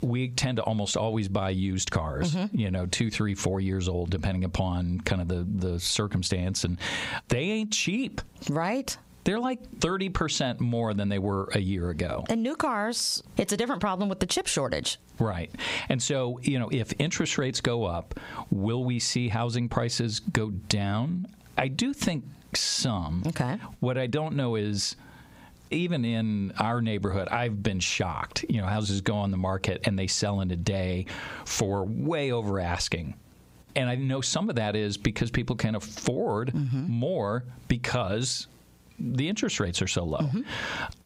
we tend to almost always buy used cars. Mm-hmm. You know, two, three, four years old, depending upon kind of the the circumstance, and they ain't cheap, right? They're like thirty percent more than they were a year ago and new cars it's a different problem with the chip shortage right and so you know if interest rates go up, will we see housing prices go down? I do think some okay what I don't know is even in our neighborhood I've been shocked you know houses go on the market and they sell in a day for way over asking and I know some of that is because people can afford mm-hmm. more because the interest rates are so low mm-hmm.